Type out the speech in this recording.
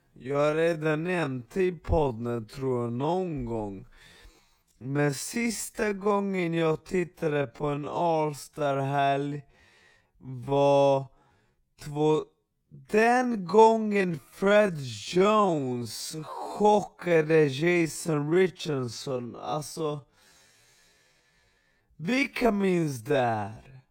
Jag har redan nämnt det i podden tror jag, någon gång Men sista gången jag tittade på en Allstar-helg var två... Den gången Fred Jones chockade Jason Richardson, alltså. Vilka minns det